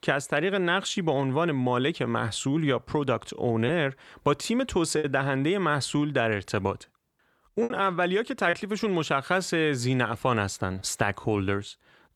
که از طریق نقشی با عنوان مالک محصول یا پروداکت اونر با تیم توسعه دهنده محصول در ارتباط. اون اولیا که تکلیفشون مشخص زینعفان هستن، استک